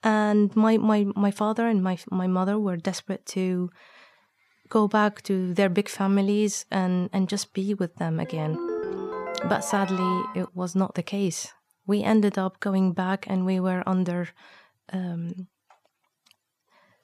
And my, my, my father and my, my mother were desperate to go back to their big families and, and just be with them again. But sadly, it was not the case. We ended up going back and we were under um,